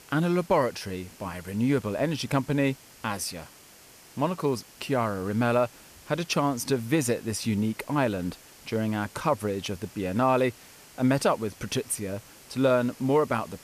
and a laboratory by a renewable energy company, ASIA. Monocle's Chiara Rimella had a chance to visit this unique island during our coverage of the Biennale and met up with Patrizia to learn more about the